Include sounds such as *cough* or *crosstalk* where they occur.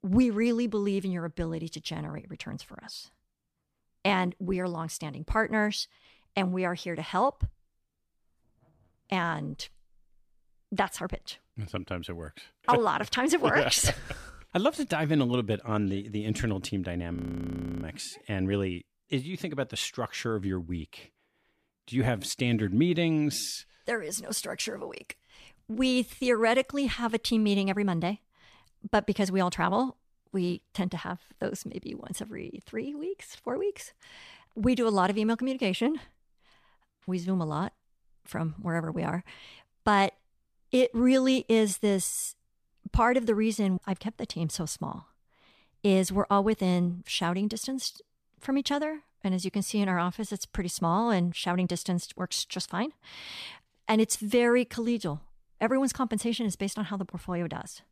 we really believe in your ability to generate returns for us and we are long-standing partners and we are here to help and that's our pitch And sometimes it works *laughs* a lot of times it works yeah. i'd love to dive in a little bit on the the internal team dynamics and really if you think about the structure of your week do you have standard meetings there is no structure of a week we theoretically have a team meeting every monday but because we all travel we tend to have those maybe once every 3 weeks, 4 weeks. We do a lot of email communication. We zoom a lot from wherever we are. But it really is this part of the reason I've kept the team so small is we're all within shouting distance from each other and as you can see in our office it's pretty small and shouting distance works just fine. And it's very collegial. Everyone's compensation is based on how the portfolio does.